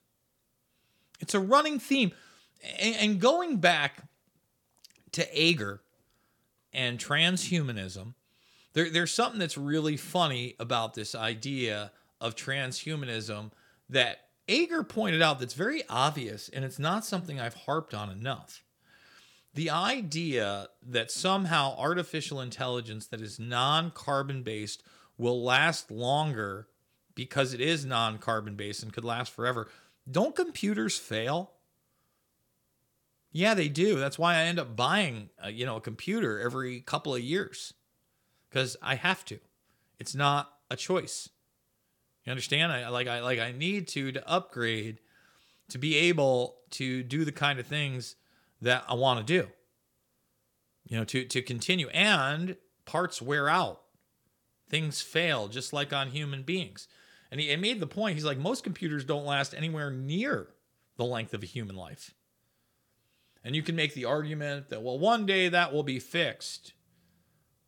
It's a running theme, and going back to Ager and transhumanism, there, there's something that's really funny about this idea of transhumanism that Ager pointed out. That's very obvious, and it's not something I've harped on enough. The idea that somehow artificial intelligence that is non-carbon based will last longer because it is non-carbon based and could last forever. Don't computers fail? Yeah, they do. That's why I end up buying, a, you know, a computer every couple of years. Because I have to. It's not a choice. You understand? I, like, I, like, I need to, to upgrade to be able to do the kind of things that I want to do. You know, to, to continue. And parts wear out. Things fail, just like on human beings. And he made the point, he's like, most computers don't last anywhere near the length of a human life. And you can make the argument that, well, one day that will be fixed.